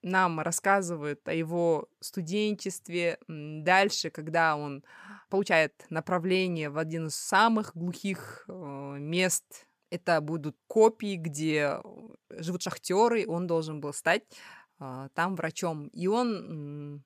нам рассказывает о его студенчестве. Дальше, когда он получает направление в один из самых глухих мест, это будут копии, где живут шахтеры, он должен был стать там врачом. И он